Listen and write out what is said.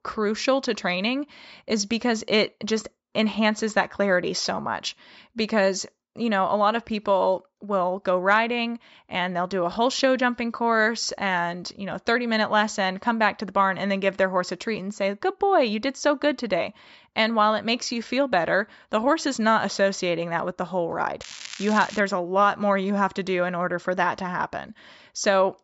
crucial to training is because it just enhances that clarity so much. Because, you know, a lot of people will go riding and they'll do a whole show jumping course and you know 30 minute lesson, come back to the barn and then give their horse a treat and say, Good boy, you did so good today. And while it makes you feel better, the horse is not associating that with the whole ride. You have there's a lot more you have to do in order for that to happen. So